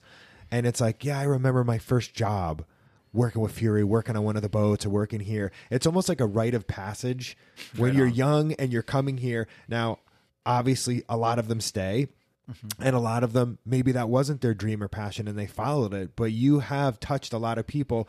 And it's like, yeah, I remember my first job. Working with Fury, working on one of the boats, or working here. It's almost like a rite of passage right when you're on. young and you're coming here. Now, obviously, a lot of them stay, mm-hmm. and a lot of them, maybe that wasn't their dream or passion and they followed it, but you have touched a lot of people